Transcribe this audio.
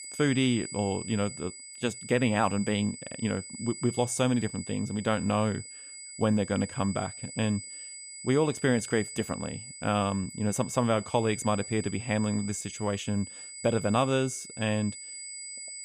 a foodie or you know, the, just getting out and being. You know, we, we've lost so many different things, and we don't know when they're going to come back. And we all experience grief differently. Um, you know, some some of our colleagues might appear to be handling this situation better than others, and